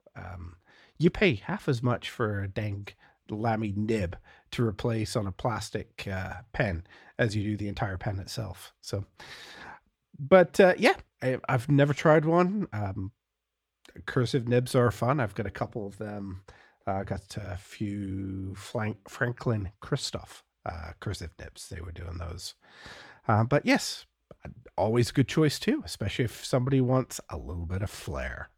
you pay half as much for a dang lamy nib to replace on a plastic uh pen as you do the entire pen itself so but uh, yeah, I, I've never tried one. Um, cursive nibs are fun. I've got a couple of them. I uh, got a few flank, Franklin Christoph, uh cursive nibs. They were doing those. Uh, but yes, always a good choice too, especially if somebody wants a little bit of flair.